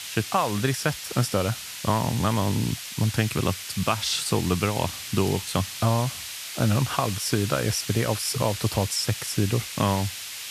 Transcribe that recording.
Uh, Aldrig sett en större. Uh, ja, man, man tänker väl att Bash sålde bra då också. Ja. Uh. En halv sida i SvD av, av totalt sex sidor.